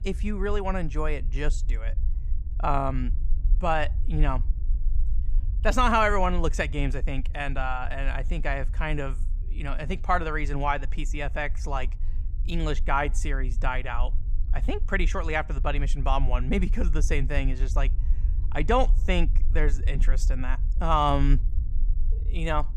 if you really want to enjoy it, just do it. Um but, you know, that's not how everyone looks at games, I think. And, uh, and I think I have kind of, you know, I think part of the reason why the PCFX, like, English Guide series died out, I think pretty shortly after the Buddy Mission Bomb one, maybe because of the same thing, is just like, I don't think there's interest in that. Um, you know, f-